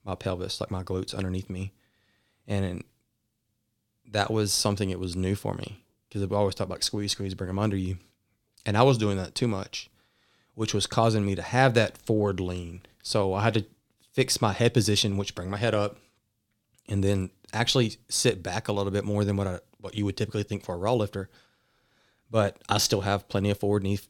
my pelvis, like my glutes underneath me. And that was something that was new for me because I've always talked about squeeze, squeeze, bring them under you. And I was doing that too much, which was causing me to have that forward lean. So I had to fix my head position, which bring my head up, and then actually sit back a little bit more than what I what you would typically think for a raw lifter. But I still have plenty of forward knee uh,